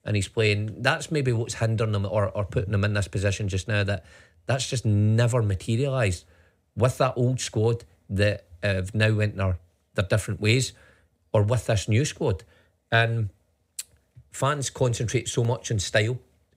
and he's playing. That's maybe what's hindering them or, or putting them in this position just now that that's just never materialised with that old squad that have now went their, their different ways or with this new squad. And... Um, fans concentrate so much on style.